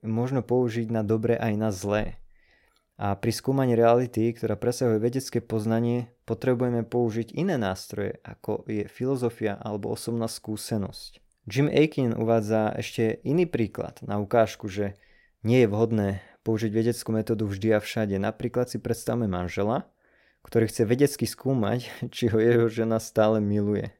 možno použiť na dobre aj na zlé. A pri skúmaní reality, ktorá presahuje vedecké poznanie, potrebujeme použiť iné nástroje, ako je filozofia alebo osobná skúsenosť. Jim Aiken uvádza ešte iný príklad na ukážku, že nie je vhodné použiť vedeckú metódu vždy a všade. Napríklad si predstavme manžela, ktorý chce vedecky skúmať, či ho jeho žena stále miluje.